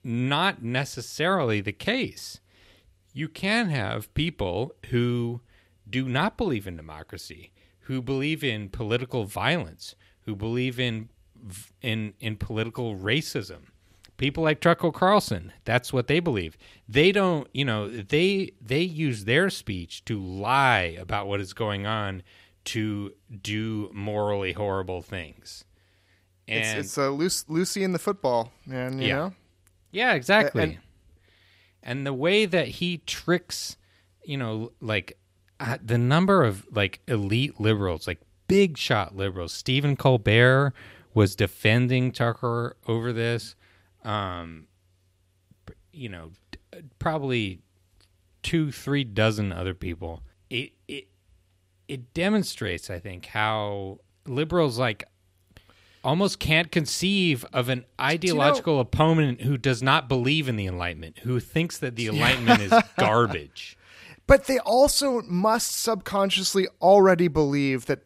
not necessarily the case. You can have people who do not believe in democracy, who believe in political violence, who believe in in in political racism. People like Truckle Carlson. That's what they believe. They don't, you know. They they use their speech to lie about what is going on to do morally horrible things. And, it's, it's a loose, Lucy in the football, and you yeah, know. yeah exactly. And, and, and the way that he tricks, you know, like uh, the number of like elite liberals, like big shot liberals, Stephen Colbert was defending Tucker over this um you know probably 2 3 dozen other people it it it demonstrates i think how liberals like almost can't conceive of an ideological you know, opponent who does not believe in the enlightenment who thinks that the enlightenment yeah. is garbage but they also must subconsciously already believe that